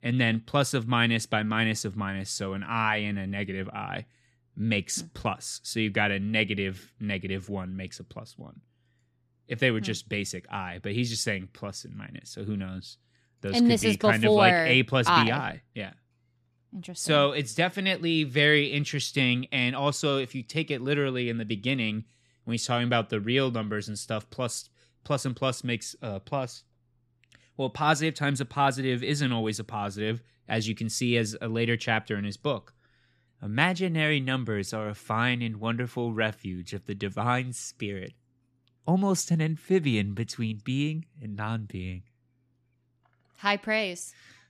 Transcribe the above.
And then plus of minus by minus of minus. So an i and a negative i makes hmm. plus. So you've got a negative, negative one makes a plus one. If they were hmm. just basic i, but he's just saying plus and minus. So who knows? Those and could this be is kind of like a plus bi. I. Yeah. Interesting. So it's definitely very interesting and also if you take it literally in the beginning when he's talking about the real numbers and stuff plus plus and plus makes a plus well a positive times a positive isn't always a positive as you can see as a later chapter in his book. Imaginary numbers are a fine and wonderful refuge of the divine spirit, almost an amphibian between being and non-being. High praise